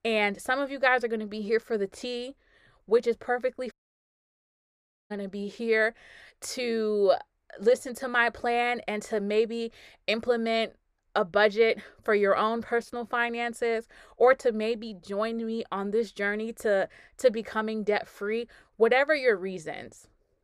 and some of you guys are going to be here for the tea which is perfectly going to be here to listen to my plan and to maybe implement a budget for your own personal finances or to maybe join me on this journey to to becoming debt free whatever your reasons